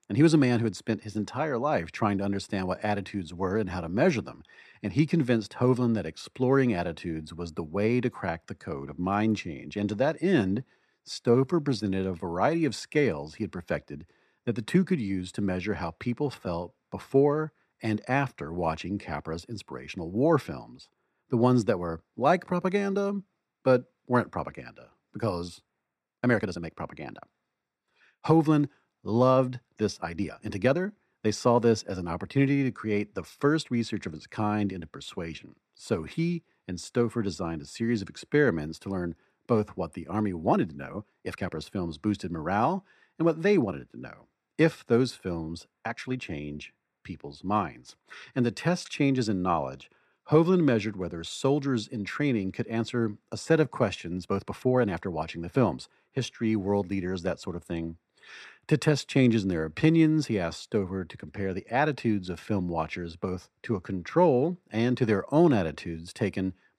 and he was a man who had spent his entire life trying to understand what attitudes were and how to measure them. And he convinced Hovland that exploring attitudes was the way to crack the code of mind change. And to that end, Stouffer presented a variety of scales he had perfected that the two could use to measure how people felt before and after watching capra's inspirational war films the ones that were like propaganda but weren't propaganda because america doesn't make propaganda hovland loved this idea and together they saw this as an opportunity to create the first research of its kind into persuasion so he and stofer designed a series of experiments to learn both what the army wanted to know if capra's films boosted morale and what they wanted it to know if those films actually change people's minds and the test changes in knowledge hovland measured whether soldiers in training could answer a set of questions both before and after watching the films history world leaders that sort of thing to test changes in their opinions he asked stover to compare the attitudes of film watchers both to a control and to their own attitudes taken